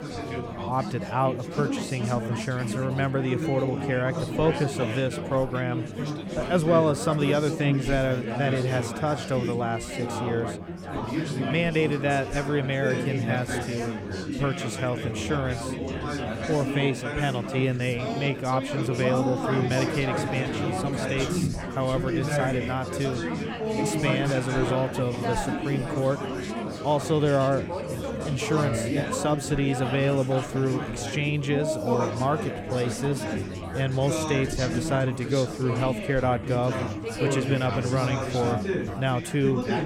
opted out of purchasing health insurance. And remember, the Affordable Care Act—the focus of this program, as well as some of the other things that are, that it has touched over the last six years—mandated that every American has to purchase health insurance or face a penalty. And they make options available through Medicaid expansion. Some states, however, decided not to expand as a result of the Supreme Court. Also, there are insurance subsidies available through exchanges or marketplaces. And most states have decided to go through healthcare.gov, which has been up and running for now two uh,